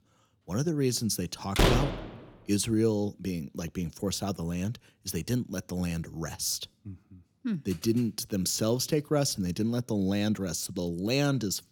one of the reasons they talk about Israel being like being forced out of the land is they didn't let the land rest. Mm-hmm. Hmm. They didn't themselves take rest, and they didn't let the land rest. So the land is